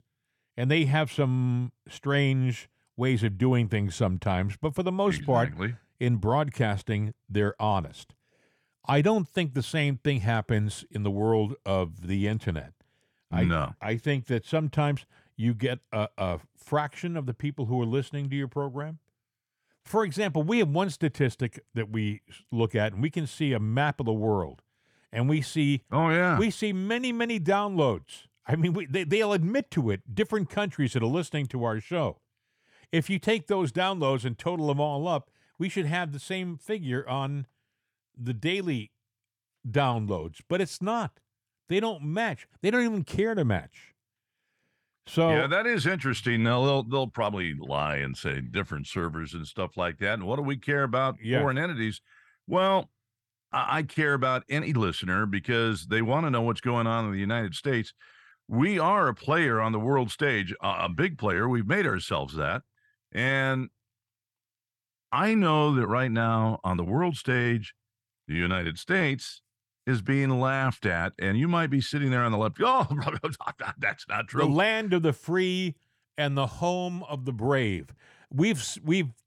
and they have some strange ways of doing things sometimes but for the most exactly. part in broadcasting they're honest i don't think the same thing happens in the world of the internet i know i think that sometimes you get a, a fraction of the people who are listening to your program for example we have one statistic that we look at and we can see a map of the world and we see oh yeah we see many many downloads i mean we, they, they'll admit to it different countries that are listening to our show if you take those downloads and total them all up we should have the same figure on the daily downloads but it's not they don't match. They don't even care to match. So yeah, that is interesting. Now they'll they'll probably lie and say different servers and stuff like that. And what do we care about yeah. foreign entities? Well, I, I care about any listener because they want to know what's going on in the United States. We are a player on the world stage, a, a big player. We've made ourselves that, and I know that right now on the world stage, the United States is being laughed at and you might be sitting there on the left oh that's not true the land of the free and the home of the brave we've we've